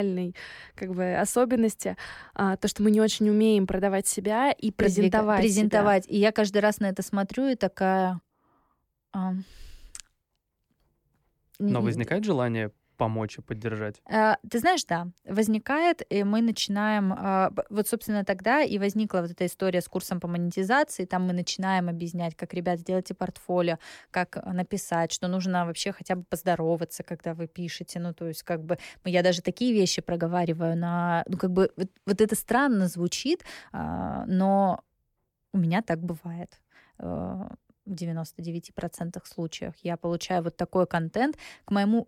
как бы особенности а, то, что мы не очень умеем продавать себя и Презентова- презентовать. Презентовать. И я каждый раз на это смотрю и такая. А... Но вижу... возникает желание помочь и поддержать. Ты знаешь, да, возникает и мы начинаем вот, собственно, тогда и возникла вот эта история с курсом по монетизации. Там мы начинаем объяснять, как ребят сделайте портфолио, как написать, что нужно вообще хотя бы поздороваться, когда вы пишете. Ну, то есть, как бы я даже такие вещи проговариваю. На, ну, как бы вот, вот это странно звучит, но у меня так бывает в 99% случаях я получаю вот такой контент. К моему